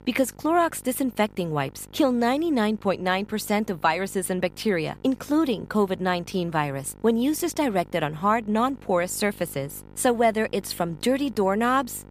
Because Clorox disinfecting wipes kill 99.9% of viruses and bacteria, including COVID-19 virus, when used as directed on hard, non-porous surfaces. So whether it's from dirty doorknobs,